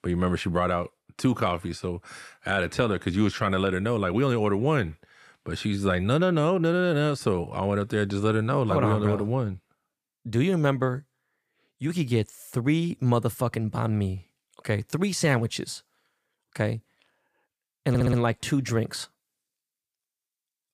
but you remember she brought out two coffees so i had to tell her because you was trying to let her know like we only ordered one but she's like, no, no, no, no, no, no. no. So I went up there just let her know like Hold we know on the one. Do you remember? You could get three motherfucking bami, okay, three sandwiches, okay, and like two drinks.